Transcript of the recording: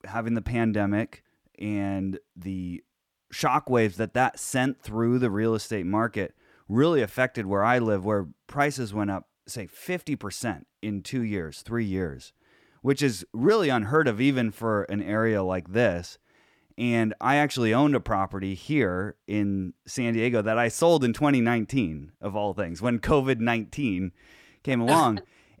having the pandemic and the shock waves that that sent through the real estate market really affected where I live where prices went up say 50% in 2 years, 3 years, which is really unheard of even for an area like this. And I actually owned a property here in San Diego that I sold in 2019, of all things, when COVID 19 came along.